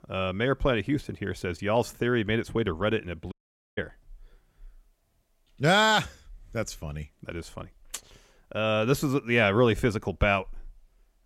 Mayor Platt of Houston here says, Y'all's theory made its way to Reddit and it blew there. Ah, that's funny. That is funny. Uh, this was, yeah, a really physical bout.